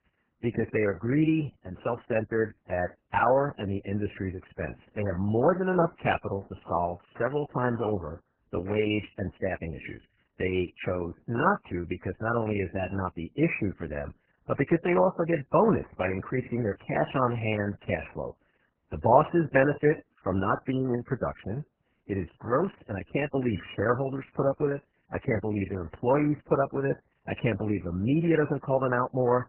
because they are greedy and self centered at our and the industry's expense. They have more than enough capital to solve several times over the wage and staffing issues. They chose not to because not only is that not the issue for them, but because they also get bonused by increasing their cash on hand cash flow the bosses benefit from not being in production it is gross and i can't believe shareholders put up with it i can't believe their employees put up with it i can't believe the media doesn't call them out more